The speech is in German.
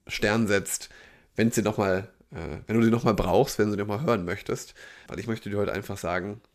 Stern setzt, wenn es dir nochmal... Wenn du sie nochmal brauchst, wenn du sie mal hören möchtest. Aber ich möchte dir heute einfach sagen,